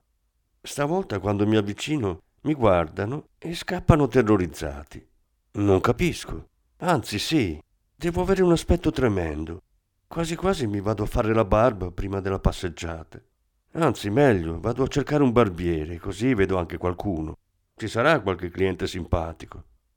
Stavolta quando mi avvicino mi guardano e scappano terrorizzati. Non capisco. Anzi sì, devo avere un aspetto tremendo. Quasi quasi mi vado a fare la barba prima della passeggiata. Anzi meglio, vado a cercare un barbiere, così vedo anche qualcuno. Ci sarà qualche cliente simpatico.